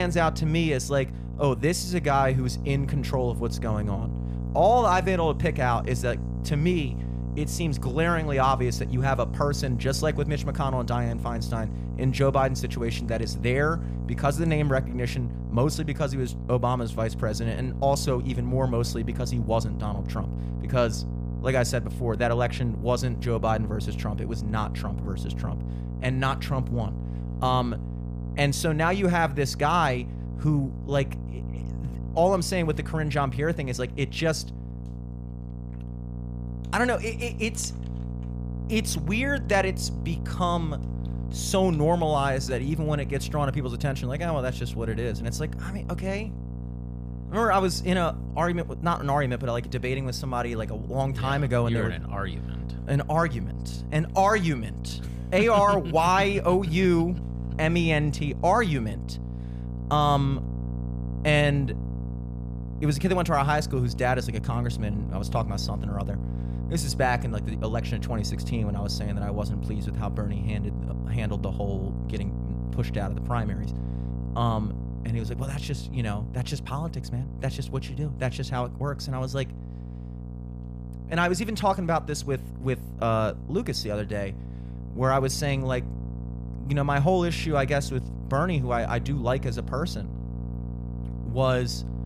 out to me as like, oh, this is a guy who's in control of what's going on. All I've been able to pick out is that to me, it seems glaringly obvious that you have a person, just like with Mitch McConnell and Diane Feinstein, in Joe Biden's situation that is there because of the name recognition, mostly because he was Obama's vice president, and also even more mostly because he wasn't Donald Trump. Because, like I said before, that election wasn't Joe Biden versus Trump. It was not Trump versus Trump. And not Trump won. Um, and so now you have this guy. Who, like, all I'm saying with the Corinne Jean Pierre thing is like, it just, I don't know, it, it, it's, it's weird that it's become so normalized that even when it gets drawn to people's attention, like, oh, well, that's just what it is. And it's like, I mean, okay. remember I was in an argument, with, not an argument, but like debating with somebody like a long time yeah, ago. And they're an argument. An argument. An argument. A R Y O U M E N T argument um and it was a kid that went to our high school whose dad is like a congressman and i was talking about something or other this is back in like the election of 2016 when i was saying that i wasn't pleased with how bernie handed, handled the whole getting pushed out of the primaries um and he was like well that's just you know that's just politics man that's just what you do that's just how it works and i was like and i was even talking about this with with uh, lucas the other day where i was saying like you know my whole issue i guess with bernie who I, I do like as a person was